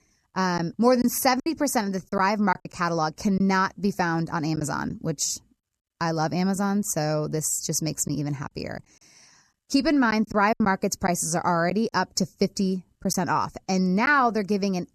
more than 70% of the thrive market catalog cannot be found on amazon which i love amazon so this just makes me even happier keep in mind thrive markets prices are already up to 50 off and now they're giving an